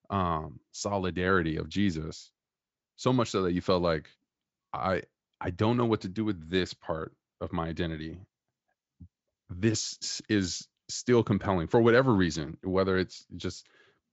um solidarity of jesus so much so that you felt like i i don't know what to do with this part of my identity this is still compelling for whatever reason, whether it's just